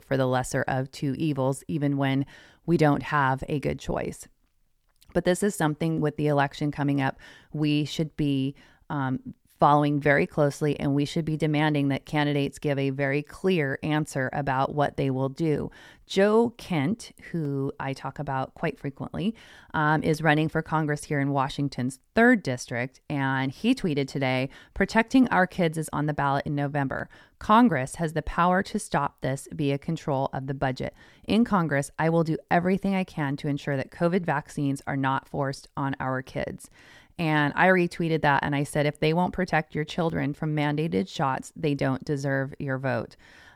for the lesser of two evils, even when we don't have a good choice. But this is something with the election coming up, we should be. Um, Following very closely, and we should be demanding that candidates give a very clear answer about what they will do. Joe Kent, who I talk about quite frequently, um, is running for Congress here in Washington's third district. And he tweeted today protecting our kids is on the ballot in November. Congress has the power to stop this via control of the budget. In Congress, I will do everything I can to ensure that COVID vaccines are not forced on our kids. And I retweeted that and I said, if they won't protect your children from mandated shots, they don't deserve your vote.